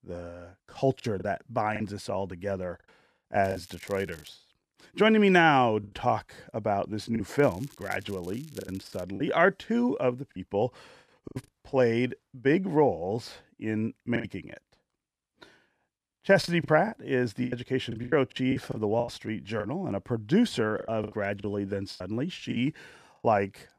the culture that binds us all together as Detroiters. Joining me now to talk about this new film, Gradually, Then Suddenly, are two of the people who've played big roles in making it. Chastity Pratt is the Education Bureau Chief of the Wall Street Journal and a producer of Gradually, Then Suddenly. She, like